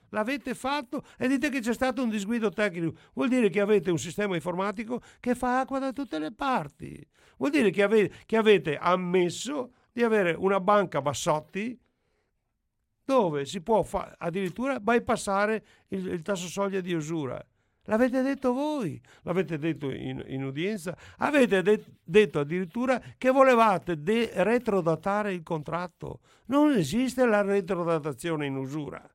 L'avete fatto e dite che c'è stato un disguido tecnico. Vuol dire che avete un sistema informatico che fa acqua da tutte le parti. Vuol dire che avete ammesso di avere una banca Bassotti dove si può addirittura bypassare il tasso soglia di usura. L'avete detto voi? L'avete detto in udienza? Avete detto addirittura che volevate retrodatare il contratto? Non esiste la retrodatazione in usura.